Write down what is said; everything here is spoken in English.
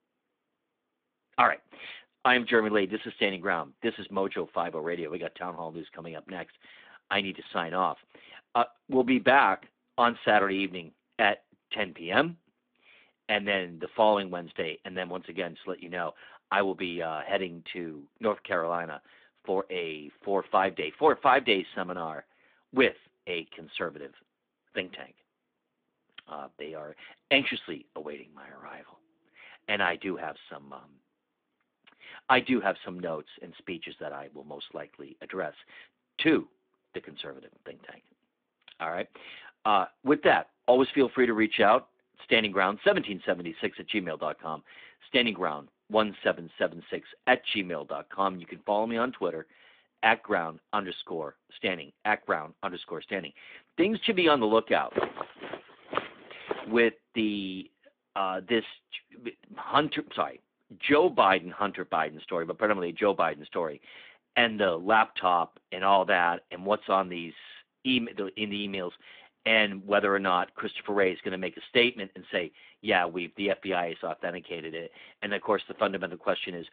All right, I am Jeremy Lee. This is Standing Ground. This is Mojo Five O Radio. We got Town Hall News coming up next. I need to sign off. Uh, we'll be back on Saturday evening at ten p.m. and then the following Wednesday. And then once again, to let you know, I will be uh, heading to North Carolina for a four-five day, four-five days seminar with a conservative think tank. Uh, they are anxiously awaiting my arrival and i do have some um, i do have some notes and speeches that i will most likely address to the conservative think tank all right uh, with that always feel free to reach out standing ground 1776 at gmail.com standing ground 1776 at gmail.com you can follow me on twitter at ground underscore standing at ground underscore standing things to be on the lookout with the uh this Hunter, sorry Joe Biden Hunter Biden story, but primarily Joe Biden story, and the laptop and all that, and what's on these e- in the emails, and whether or not Christopher Ray is going to make a statement and say, "Yeah, we the FBI has authenticated it," and of course the fundamental question is,